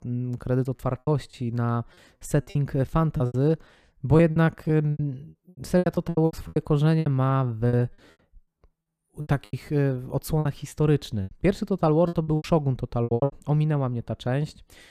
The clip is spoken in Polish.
kredyt otwartości na setting fantazy, bo jednak seria Total War swoje korzenie ma w takich odsłonach historycznych. Pierwszy Total War to był Shogun Total War, ominęła mnie ta część.